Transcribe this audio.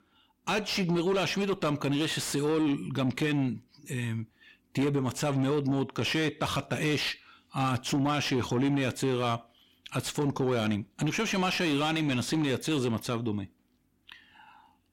עד שיגמרו להשמיד אותם כנראה שסאול גם כן אה, תהיה במצב מאוד מאוד קשה תחת האש העצומה שיכולים לייצר הצפון קוריאנים. אני חושב שמה שהאיראנים מנסים לייצר זה מצב דומה.